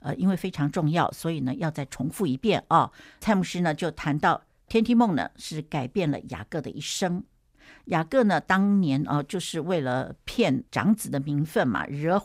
呃，因为非常重要，所以呢要再重复一遍啊。蔡牧师呢就谈到天梯梦呢是改变了雅各的一生。雅各呢当年啊就是为了骗长子的名分嘛，惹